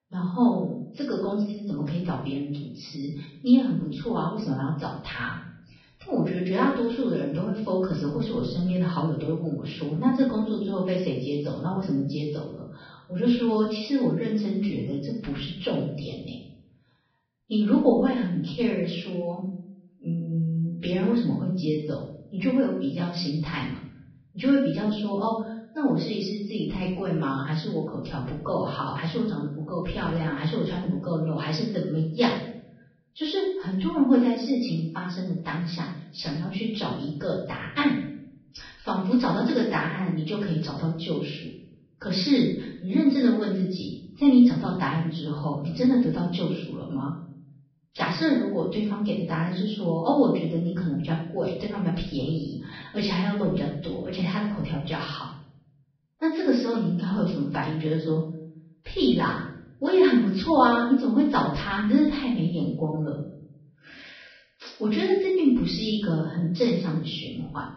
然后这个公司怎么可以找别人主持？你也很不错啊，为什么要找他？那我觉得绝大多数的人都会 focus，或是我身边的好友都会问我说：“那这工作最后被谁接走？那为什么接走了？”我就说：“其实我认真觉得这不是重点呢。你如果会很 care 说，嗯，别人为什么会接走，你就会有比较心态嘛，你就会比较说：哦，那我试一试自己太贵吗？还是我口条不够好？还是我长得不够漂亮？还是我穿的不够露？还是怎么样？”就是很多人会在事情发生的当下想要去找一个答案，仿佛找到这个答案，你就可以找到救赎。可是你认真的问自己，在你找到答案之后，你真的得到救赎了吗？假设如果对方给的答案是说，哦，我觉得你可能比较贵，对方比较便宜，而且还要肉比较多，而且他的口条比较好，那这个时候你应该会有什么反应？觉得说屁啦？我也很不错啊！你怎么会找他？你真是太没眼光了！我觉得这并不是一个很正向的循环